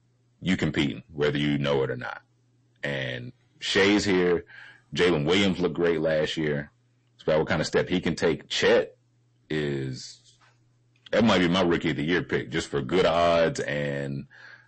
you compete whether you know it or not. And Shay's here. Jalen Williams looked great last year. It's about what kind of step he can take. Chet is, that might be my rookie of the year pick just for good odds and